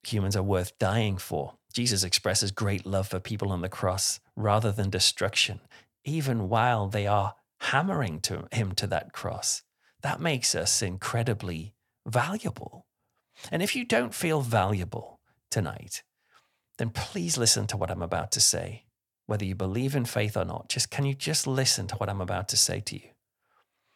humans are worth dying for. Jesus expresses great love for people on the cross rather than destruction, even while they are hammering to him to that cross. That makes us incredibly valuable. And if you don't feel valuable tonight, then please listen to what I'm about to say. Whether you believe in faith or not, just can you just listen to what I'm about to say to you?